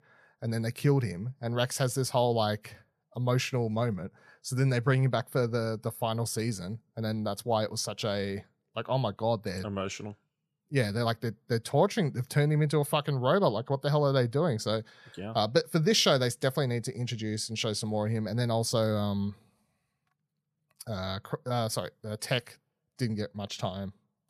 and then they killed him and rex has this whole like Emotional moment. So then they bring him back for the the final season, and then that's why it was such a like, oh my god, they're emotional. Yeah, they're like they're, they're torturing. They've turned him into a fucking robot. Like, what the hell are they doing? So, yeah. Uh, but for this show, they definitely need to introduce and show some more of him, and then also, um, uh, uh sorry, uh, Tech didn't get much time